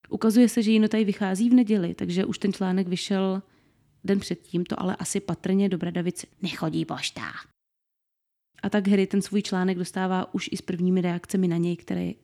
Ukazuje se, že jino tady vychází v neděli, takže už ten článek vyšel den předtím, to ale asi patrně do bradavice. nechodí poštá. A tak hry ten svůj článek dostává už i s prvními reakcemi na něj, které